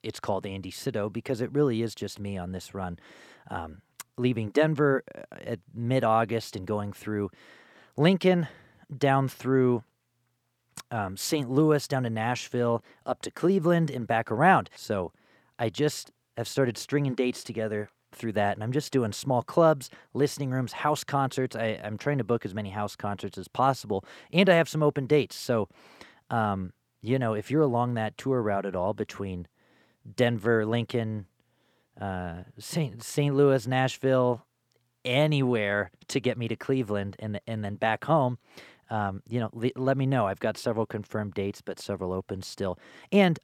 it's called Andy Sito because it really is just me on this run. Um, leaving Denver at mid-August and going through Lincoln, down through, um, St. Louis, down to Nashville, up to Cleveland, and back around. So, I just have started stringing dates together. Through that, and I'm just doing small clubs, listening rooms, house concerts. I, I'm trying to book as many house concerts as possible, and I have some open dates. So, um, you know, if you're along that tour route at all between Denver, Lincoln, uh, St. Saint, Saint Louis, Nashville, anywhere to get me to Cleveland and, and then back home, um, you know, le- let me know. I've got several confirmed dates, but several open still. And